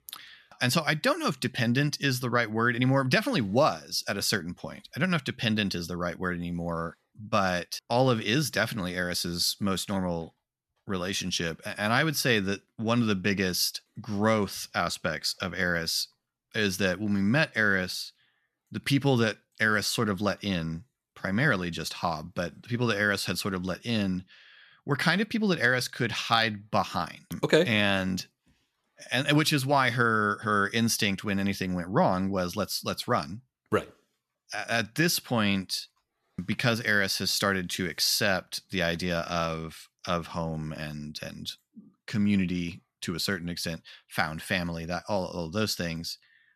And so, I don't know if dependent is the right word anymore. It definitely was at a certain point. I don't know if dependent is the right word anymore, but Olive is definitely Eris's most normal relationship. And I would say that one of the biggest growth aspects of Eris is that when we met Eris, the people that Eris sort of let in. Primarily just Hob, but the people that Eris had sort of let in were kind of people that Eris could hide behind. Okay, and and which is why her her instinct when anything went wrong was let's let's run. Right. At, at this point, because Eris has started to accept the idea of of home and and community to a certain extent, found family, that all, all those things,